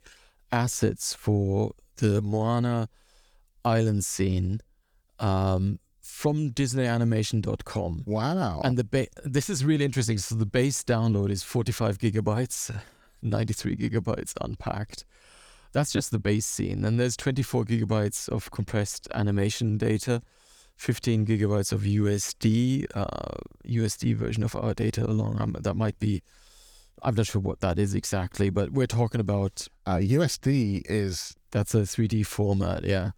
assets for the Moana island scene um, from disneyanimation.com. Wow! And the ba- this is really interesting. So the base download is 45 gigabytes. 93 gigabytes unpacked that's just the base scene and there's 24 gigabytes of compressed animation data 15 gigabytes of USD uh USD version of our data along um, that might be I'm not sure what that is exactly but we're talking about uh USD is that's a 3D format yeah